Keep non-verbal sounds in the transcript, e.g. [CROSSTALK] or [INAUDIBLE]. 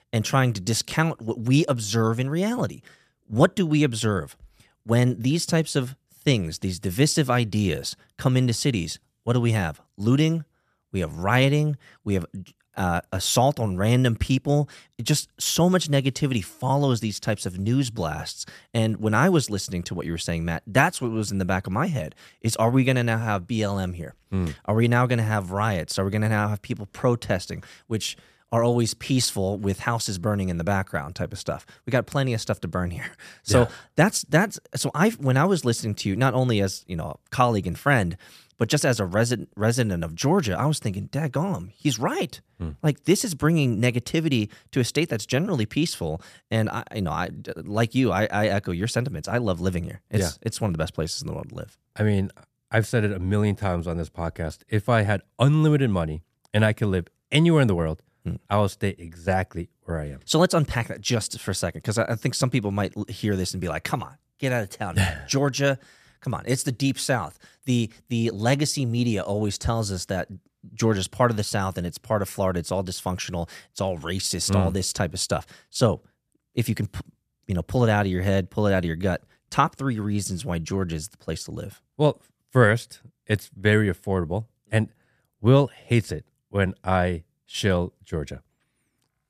and trying to discount what we observe in reality. What do we observe when these types of things, these divisive ideas come into cities? What do we have? looting we have rioting we have uh, assault on random people it just so much negativity follows these types of news blasts and when i was listening to what you were saying matt that's what was in the back of my head is are we going to now have blm here mm. are we now going to have riots are we going to now have people protesting which are always peaceful with houses burning in the background type of stuff we got plenty of stuff to burn here so yeah. that's that's so i when i was listening to you not only as you know a colleague and friend but just as a resident, resident of georgia i was thinking daggum, he's right hmm. like this is bringing negativity to a state that's generally peaceful and i you know i like you i, I echo your sentiments i love living here it's, yeah. it's one of the best places in the world to live i mean i've said it a million times on this podcast if i had unlimited money and i could live anywhere in the world hmm. i'll stay exactly where i am so let's unpack that just for a second because i think some people might hear this and be like come on get out of town [LAUGHS] georgia Come on, it's the Deep South. the The legacy media always tells us that Georgia's part of the South and it's part of Florida. It's all dysfunctional. It's all racist. Uh-huh. All this type of stuff. So, if you can, you know, pull it out of your head, pull it out of your gut. Top three reasons why Georgia is the place to live. Well, first, it's very affordable. And Will hates it when I shill Georgia